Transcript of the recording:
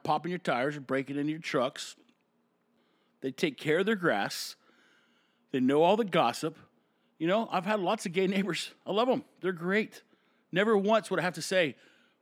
popping your tires or breaking into your trucks. They take care of their grass. They know all the gossip. You know, I've had lots of gay neighbors. I love them, they're great. Never once would I have to say,